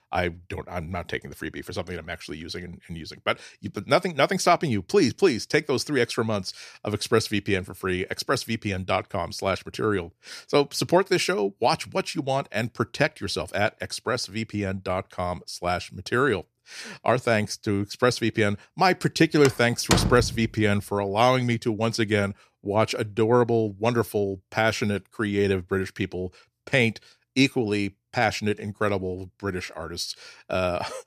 I don't. I'm not taking the freebie for something that I'm actually using and, and using. But, you, but nothing nothing stopping you. Please, please take those three extra months of ExpressVPN for free. ExpressVPN.com/material. So support this show, watch what you want, and protect yourself at ExpressVPN.com/material. Our thanks to ExpressVPN. My particular thanks to ExpressVPN for allowing me to once again watch adorable, wonderful, passionate, creative British people paint equally passionate, incredible British artists uh,